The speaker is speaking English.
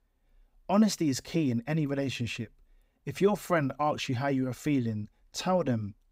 Honesty is key in any relationship. If your friend asks you how you are feeling, tell them